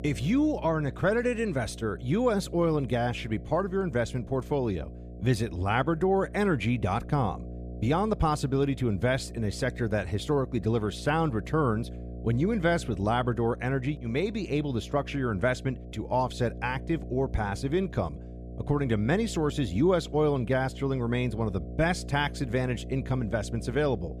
If you are an accredited investor, U.S. oil and gas should be part of your investment portfolio. Visit LabradorEnergy.com. Beyond the possibility to invest in a sector that historically delivers sound returns, when you invest with Labrador Energy, you may be able to structure your investment to offset active or passive income. According to many sources, U.S. oil and gas drilling remains one of the best tax advantaged income investments available.